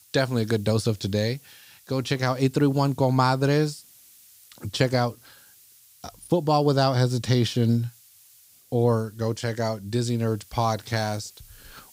definitely a good dose of today go check out 831 comadres check out Football without hesitation or go check out Disney Nerds podcast.